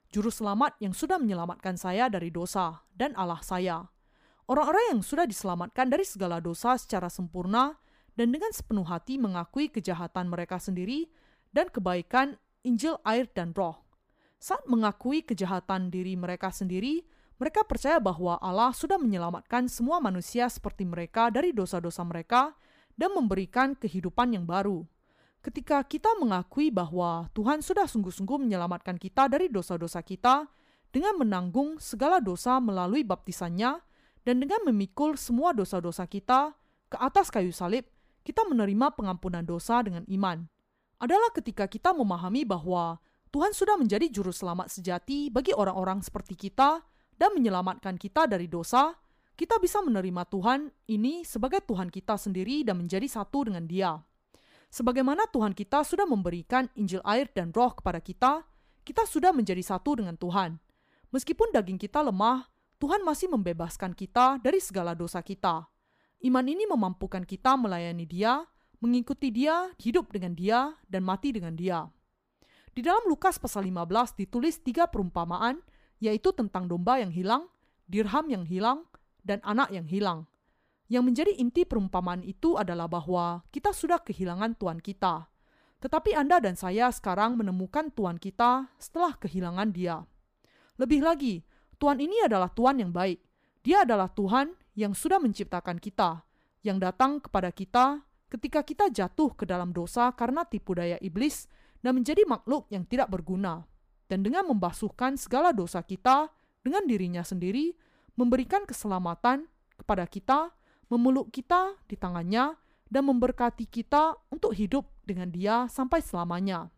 Juru Selamat yang sudah menyelamatkan saya dari dosa, dan Allah saya, orang-orang yang sudah diselamatkan dari segala dosa secara sempurna dan dengan sepenuh hati mengakui kejahatan mereka sendiri dan kebaikan Injil, air, dan Roh saat mengakui kejahatan diri mereka sendiri. Mereka percaya bahwa Allah sudah menyelamatkan semua manusia, seperti mereka dari dosa-dosa mereka dan memberikan kehidupan yang baru. Ketika kita mengakui bahwa Tuhan sudah sungguh-sungguh menyelamatkan kita dari dosa-dosa kita dengan menanggung segala dosa melalui baptisannya, dan dengan memikul semua dosa-dosa kita ke atas kayu salib, kita menerima pengampunan dosa dengan iman. Adalah ketika kita memahami bahwa Tuhan sudah menjadi Juru Selamat sejati bagi orang-orang seperti kita dan menyelamatkan kita dari dosa, kita bisa menerima Tuhan ini sebagai Tuhan kita sendiri dan menjadi satu dengan Dia. Sebagaimana Tuhan kita sudah memberikan Injil air dan roh kepada kita, kita sudah menjadi satu dengan Tuhan. Meskipun daging kita lemah, Tuhan masih membebaskan kita dari segala dosa kita. Iman ini memampukan kita melayani Dia, mengikuti Dia, hidup dengan Dia, dan mati dengan Dia. Di dalam Lukas pasal 15 ditulis tiga perumpamaan yaitu tentang domba yang hilang, dirham yang hilang, dan anak yang hilang. Yang menjadi inti perumpamaan itu adalah bahwa kita sudah kehilangan Tuhan kita. Tetapi Anda dan saya sekarang menemukan Tuhan kita setelah kehilangan dia. Lebih lagi, Tuhan ini adalah Tuhan yang baik. Dia adalah Tuhan yang sudah menciptakan kita, yang datang kepada kita ketika kita jatuh ke dalam dosa karena tipu daya iblis dan menjadi makhluk yang tidak berguna dan dengan membasuhkan segala dosa kita dengan dirinya sendiri, memberikan keselamatan kepada kita, memeluk kita di tangannya dan memberkati kita untuk hidup dengan dia sampai selamanya.